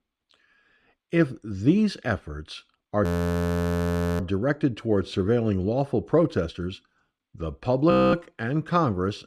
If these efforts are directed towards surveilling lawful protesters, the public and Congress